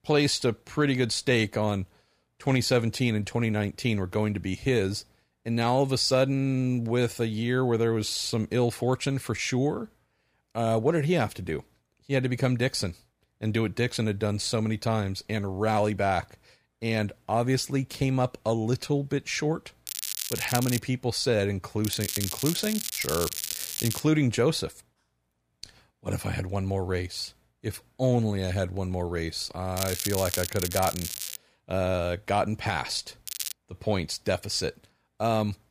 placed a pretty good stake on twenty seventeen and twenty nineteen were going to be his. And now, all of a sudden, with a year where there was some ill fortune for sure, uh, what did he have to do? He had to become Dixon and do what Dixon had done so many times and rally back. And obviously, came up a little bit short. But how many people said, including, sure, including Joseph? What if I had one more race? if only i had one more race i feel like i could have gotten uh gotten past the points deficit um